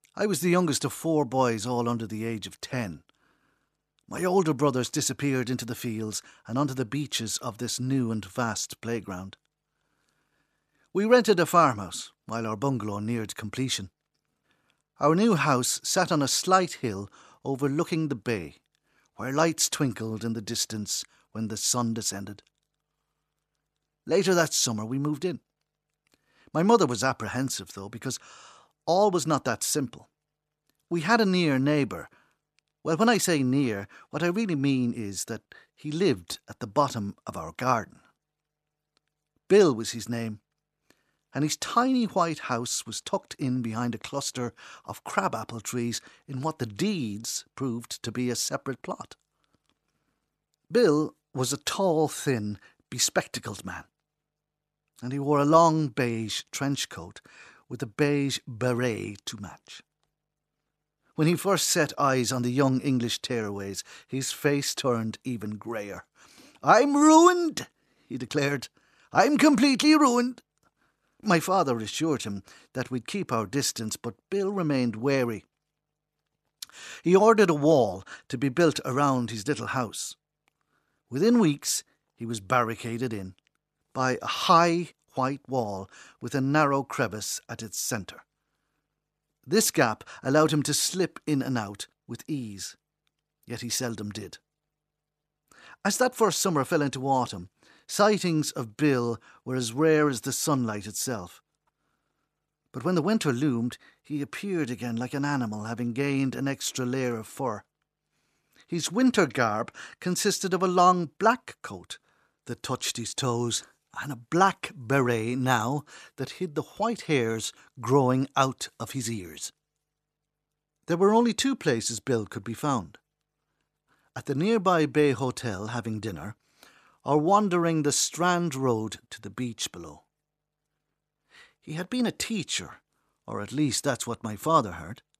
I was the youngest of four boys, all under the age of ten. My older brothers disappeared into the fields and onto the beaches of this new and vast playground. We rented a farmhouse while our bungalow neared completion. Our new house sat on a slight hill overlooking the bay, where lights twinkled in the distance. When the sun descended. Later that summer we moved in. My mother was apprehensive, though, because all was not that simple. We had a near neighbor. Well, when I say near, what I really mean is that he lived at the bottom of our garden. Bill was his name, and his tiny white house was tucked in behind a cluster of crabapple trees in what the deeds proved to be a separate plot. Bill was a tall thin bespectacled man and he wore a long beige trench coat with a beige beret to match when he first set eyes on the young english tearaways his face turned even grayer i'm ruined he declared i'm completely ruined my father assured him that we'd keep our distance but bill remained wary he ordered a wall to be built around his little house Within weeks, he was barricaded in by a high white wall with a narrow crevice at its centre. This gap allowed him to slip in and out with ease, yet he seldom did. As that first summer fell into autumn, sightings of Bill were as rare as the sunlight itself. But when the winter loomed, he appeared again like an animal having gained an extra layer of fur. His winter garb consisted of a long black coat that touched his toes and a black beret now that hid the white hairs growing out of his ears. There were only two places Bill could be found at the nearby Bay Hotel having dinner, or wandering the Strand Road to the beach below. He had been a teacher, or at least that's what my father heard.